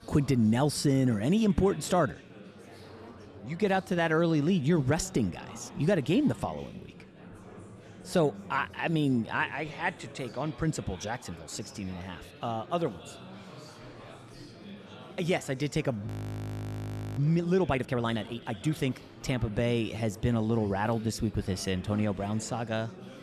Quinton Nelson or any important starter. You get out to that early lead. You're resting guys. You got a game the following week. So, I, I mean, I, I had to take, on principle, Jacksonville, 16 and a half. Uh, other ones. Yes, I did take a mi- little bite of Carolina at eight. I do think Tampa Bay has been a little rattled this week with this Antonio Brown saga.